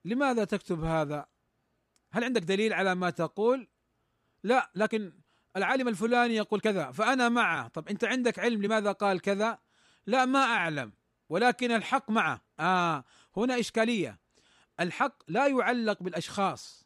لماذا تكتب هذا؟ هل عندك دليل على ما تقول؟ لا لكن العالم الفلاني يقول كذا فانا معه، طب انت عندك علم لماذا قال كذا؟ لا ما اعلم ولكن الحق معه، اه هنا اشكاليه الحق لا يعلق بالاشخاص